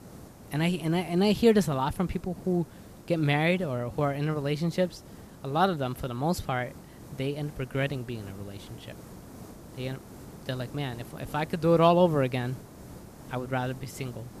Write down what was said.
And I and I, and I hear this a lot from people who get married or who are in relationships. A lot of them, for the most part, they end up regretting being in a relationship. They end. up... They're like, man, if, if I could do it all over again, I would rather be single.